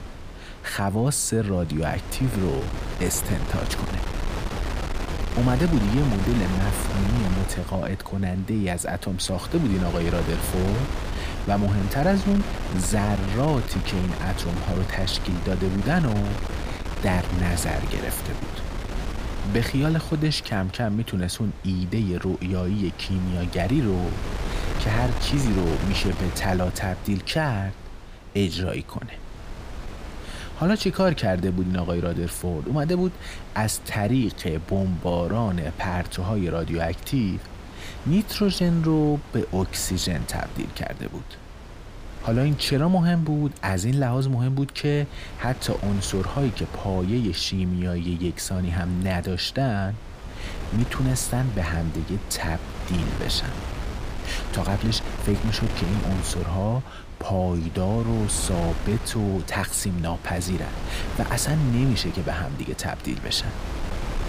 خواص رادیواکتیو رو استنتاج کنه. اومده بود یه مدل مفهومی متقاعد کننده ای از اتم ساخته بود این آقای رادرفورد و مهمتر از اون ذراتی که این اتم ها رو تشکیل داده بودن و در نظر گرفته بود به خیال خودش کم کم میتونست اون ایده رویایی کیمیاگری رو که هر چیزی رو میشه به طلا تبدیل کرد اجرایی کنه حالا چیکار کرده بود این آقای رادرفورد اومده بود از طریق بمباران پرتوهای رادیواکتیو نیتروژن رو به اکسیژن تبدیل کرده بود حالا این چرا مهم بود از این لحاظ مهم بود که حتی عنصرهایی که پایه شیمیایی یکسانی هم نداشتن میتونستند به همدیگه تبدیل بشن تا قبلش فکر میشد که این عنصرها پایدار و ثابت و تقسیم ناپذیرند و اصلا نمیشه که به هم دیگه تبدیل بشن